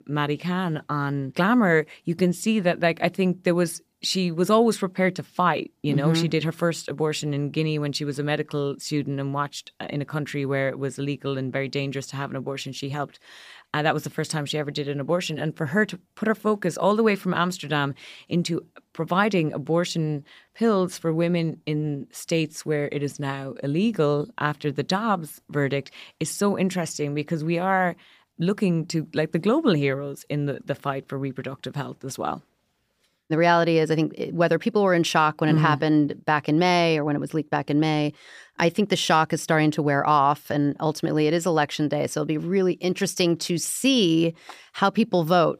Maddie Kahn on Glamour, you can see that, like, I think there was. She was always prepared to fight. You know, mm-hmm. she did her first abortion in Guinea when she was a medical student and watched in a country where it was illegal and very dangerous to have an abortion. She helped. And uh, that was the first time she ever did an abortion. And for her to put her focus all the way from Amsterdam into providing abortion pills for women in states where it is now illegal after the Dobbs verdict is so interesting because we are looking to like the global heroes in the, the fight for reproductive health as well. The reality is, I think whether people were in shock when it mm-hmm. happened back in May or when it was leaked back in May. I think the shock is starting to wear off and ultimately it is election day so it'll be really interesting to see how people vote.